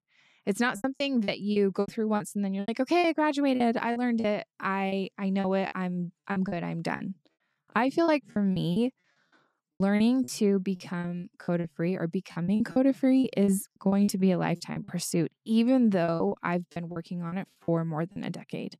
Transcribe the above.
it's not something that you go through once and then you're like okay i graduated i learned it i i know it i'm i'm good i'm done i feel like for me learning to become coda free or becoming coda free is going to be a lifetime pursuit even though i've been working on it for more than a decade